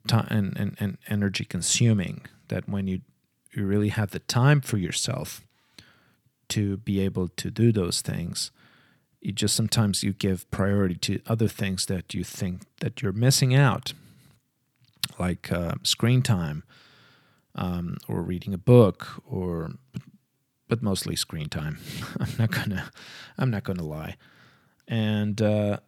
ti- and, and, and energy consuming that when you, you really have the time for yourself to be able to do those things you just sometimes you give priority to other things that you think that you're missing out like uh, screen time um, or reading a book or but mostly screen time. I'm not gonna. I'm not gonna lie, and